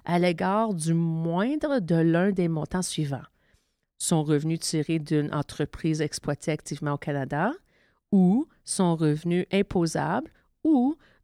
à l'égard du moindre de l'un des montants suivants. Son revenu tiré d'une entreprise exploitée activement au Canada ou son revenu imposable ou